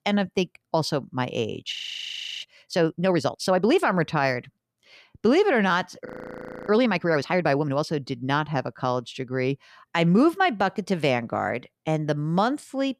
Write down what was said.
and I think also my age. So no results. So I believe I'm retired. Believe it or not, early in my career, I was hired by a woman who also did not have a college degree. I moved my bucket to Vanguard and the monthly